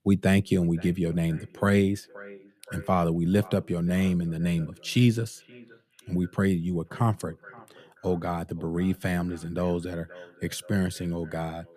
We thank you and we give your name the praise. And Father, we lift up your name in the name of Jesus. And we pray that you would comfort, O oh God, the bereaved families and those that are experiencing, oh God,